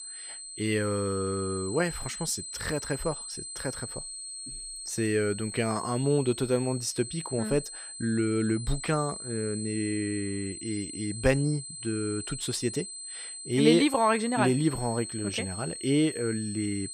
Et euh, ouais, franchement, c'est très, très fort. C'est très, très fort. C'est euh, donc un, un monde totalement dystopique où, mmh. en fait, le, le bouquin euh, est, est, est banni de toute société. Et et les est, livres en règle générale. Les livres en règle okay. générale. Et euh, les